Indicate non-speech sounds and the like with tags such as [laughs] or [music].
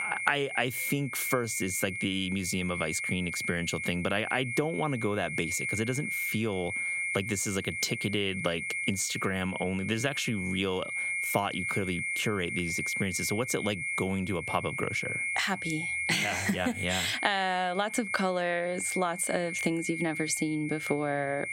I, I think first it's like the museum of ice cream experiential thing but i, I don't want to go that basic because it doesn't feel like this is like a ticketed like instagram only there's actually real Thought you clearly curate these experiences. So, what's it like going to a pop up grocer? Happy. [laughs] yeah, yeah, yeah. Uh, lots of colors, lots of things you've never seen before,